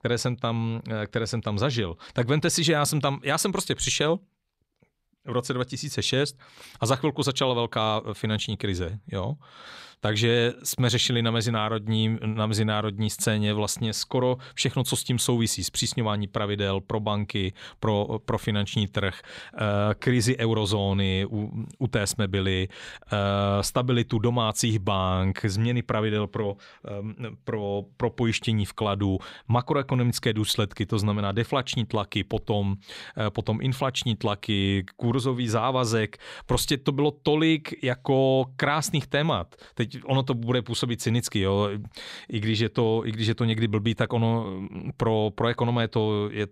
které, jsem tam, které jsem tam zažil. Tak vemte si, že já jsem tam, já jsem prostě přišel v roce 2006 a za chvilku začala velká finanční krize, jo. Takže jsme řešili na mezinárodní, na mezinárodní scéně vlastně skoro všechno, co s tím souvisí. Zpřísňování pravidel pro banky, pro, pro finanční trh, krizi eurozóny, u té jsme byli, stabilitu domácích bank, změny pravidel pro, pro, pro pojištění vkladů, makroekonomické důsledky, to znamená deflační tlaky, potom, potom inflační tlaky, kurzový závazek. Prostě to bylo tolik jako krásných témat. Teď Ono to bude působit cynicky, jo? i když je to, i když je to někdy byl tak, ono pro pro ekonoma je to je